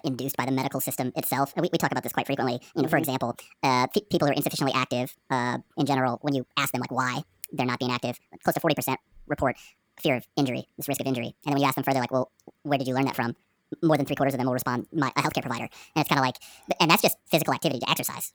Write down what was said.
induced by the medical system itself. We we talk about this quite frequently. You know, mm-hmm. for example, uh, people who are insufficiently active. Uh, in general, when you ask them like why they're not being active, close to forty percent report fear of injury, this risk of injury. And then when you ask them further like well, where did you learn that from? More than three quarters of them will respond my a healthcare provider. And it's kind of like, and that's just physical activity to exercise,